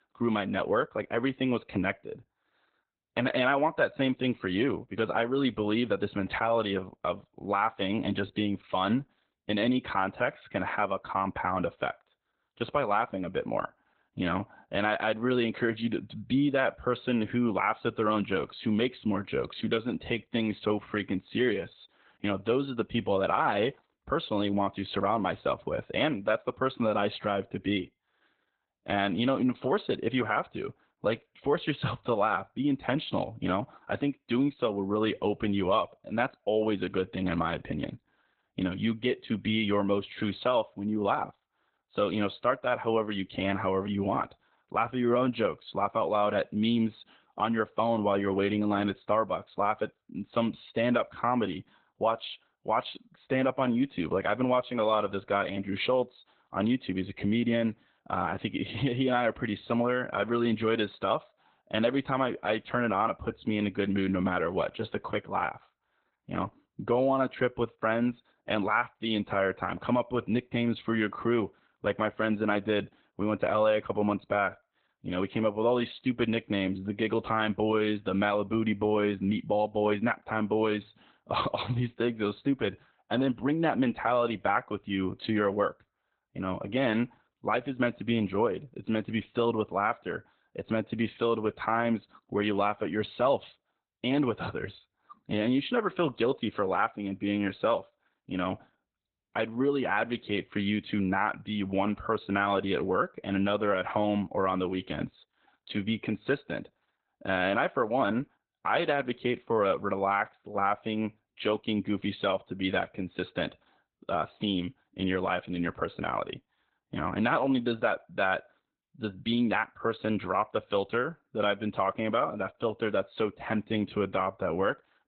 Grew my network. Like everything was connected. And and I want that same thing for you because I really believe that this mentality of of laughing and just being fun in any context can have a compound effect. Just by laughing a bit more, you know. And I, I'd really encourage you to, to be that person who laughs at their own jokes, who makes more jokes, who doesn't take things so freaking serious. You know, those are the people that I personally want to surround myself with. And that's the person that I strive to be. And, you know, enforce it if you have to. Like, force yourself to laugh. Be intentional. You know, I think doing so will really open you up. And that's always a good thing, in my opinion. You know, you get to be your most true self when you laugh. So, you know, start that however you can, however you want. Laugh at your own jokes. Laugh out loud at memes on your phone while you're waiting in line at Starbucks. Laugh at some stand up comedy watch watch stand up on youtube like i've been watching a lot of this guy andrew schultz on youtube he's a comedian uh, i think he and i are pretty similar i've really enjoyed his stuff and every time I, I turn it on it puts me in a good mood no matter what just a quick laugh you know go on a trip with friends and laugh the entire time come up with nicknames for your crew like my friends and i did we went to la a couple months back you know we came up with all these stupid nicknames the giggle time boys the malibu boys meatball boys nap time boys all these things, it was stupid, and then bring that mentality back with you to your work. You know, again, life is meant to be enjoyed. It's meant to be filled with laughter. It's meant to be filled with times where you laugh at yourself and with others. You know, and you should never feel guilty for laughing and being yourself. You know, I'd really advocate for you to not be one personality at work and another at home or on the weekends, to be consistent. Uh, and I, for one, i'd advocate for a relaxed laughing joking goofy self to be that consistent uh, theme in your life and in your personality you know and not only does that that does being that person drop the filter that i've been talking about and that filter that's so tempting to adopt at work